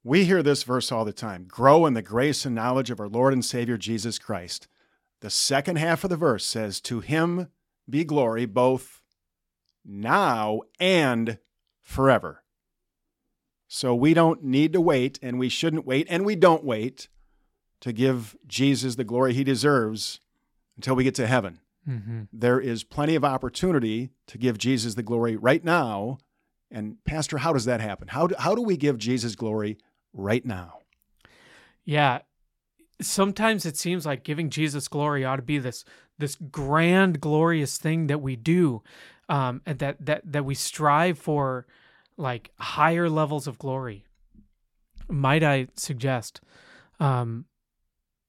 we hear this verse all the time grow in the grace and knowledge of our lord and savior jesus christ the second half of the verse says to him be glory both now and forever. So we don't need to wait and we shouldn't wait and we don't wait to give Jesus the glory he deserves until we get to heaven. Mm-hmm. There is plenty of opportunity to give Jesus the glory right now. And Pastor, how does that happen? How do, how do we give Jesus glory right now? Yeah sometimes it seems like giving jesus glory ought to be this, this grand glorious thing that we do um, and that, that, that we strive for like higher levels of glory might i suggest um,